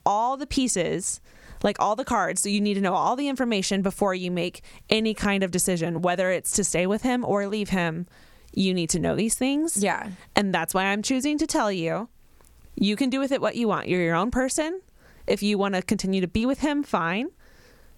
all the pieces, like all the cards, so you need to know all the information before you make any kind of decision whether it's to stay with him or leave him. You need to know these things." Yeah. And that's why I'm choosing to tell you. You can do with it what you want, you're your own person. If you want to continue to be with him, fine